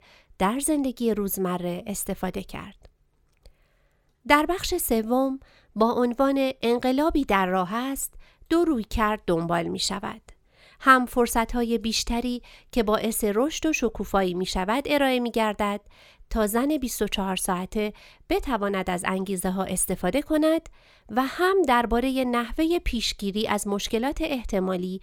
در زندگی روزمره استفاده کرد. در بخش سوم با عنوان انقلابی در راه است دو روی کرد دنبال می شود. هم فرصت های بیشتری که باعث رشد و شکوفایی می شود ارائه می گردد تا زن 24 ساعته بتواند از انگیزه ها استفاده کند و هم درباره نحوه پیشگیری از مشکلات احتمالی